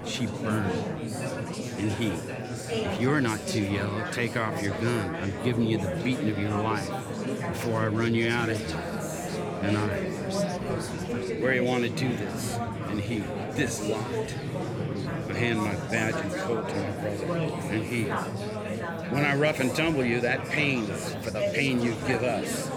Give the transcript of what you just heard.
She burned. And he, if you're not too yellow, take off your gun. I'm giving you the beating of your life before I run you out of here. And I, where you want to do this? And he, this lot. I hand my badge and colt to my brother and he, when I rough and tumble you, that pain's for the pain you give us.